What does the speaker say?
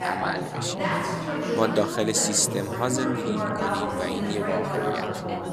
عمل بشه ما داخل سیستم ها زندگی می کنیم و این یه واقعیت